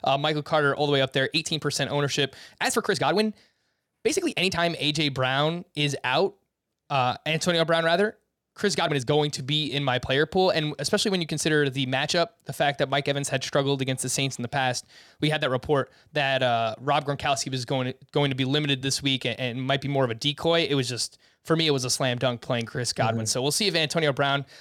Uh, Michael Carter all the way up there, 18% ownership. As for Chris Godwin, basically anytime AJ Brown is out, uh, Antonio Brown, rather, Chris Godwin is going to be in my player pool, and especially when you consider the matchup, the fact that Mike Evans had struggled against the Saints in the past. We had that report that uh, Rob Gronkowski was going to, going to be limited this week and, and might be more of a decoy. It was just for me, it was a slam dunk playing Chris Godwin. Mm-hmm. So we'll see if Antonio Brown